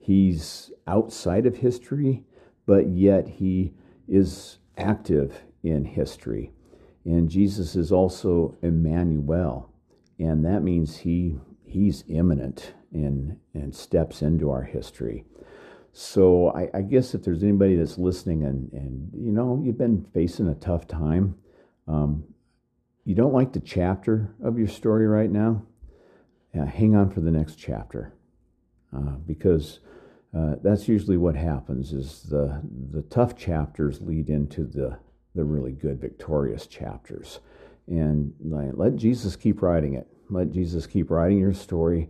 He's outside of history, but yet He is active in history. And Jesus is also Emmanuel, and that means he he's imminent and, and steps into our history. So I, I guess if there's anybody that's listening and, and you know, you've been facing a tough time, um, you don't like the chapter of your story right now, hang on for the next chapter. Uh, because uh, that's usually what happens is the the tough chapters lead into the the really good victorious chapters. And let Jesus keep writing it. Let Jesus keep writing your story.